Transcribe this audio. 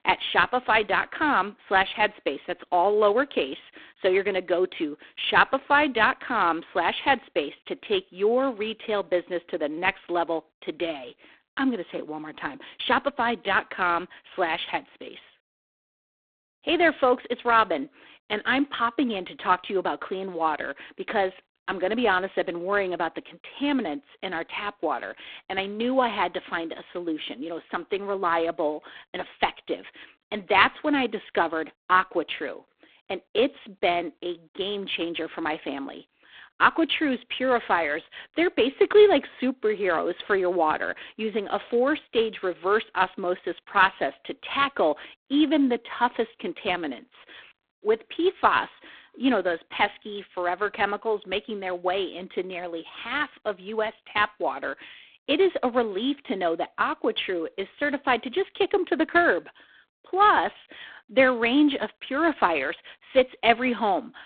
at shopify.com slash headspace. That's all lowercase. So you're going to go to shopify.com slash headspace to take your retail business to the next level today. I'm going to say it one more time shopify.com slash headspace. Hey there, folks. It's Robin, and I'm popping in to talk to you about clean water because i'm gonna be honest i've been worrying about the contaminants in our tap water and i knew i had to find a solution you know something reliable and effective and that's when i discovered aquatrue and it's been a game changer for my family aquatrue's purifiers they're basically like superheroes for your water using a four stage reverse osmosis process to tackle even the toughest contaminants with pfos you know those pesky forever chemicals making their way into nearly half of US tap water. It is a relief to know that AquaTrue is certified to just kick them to the curb. Plus, their range of purifiers fits every home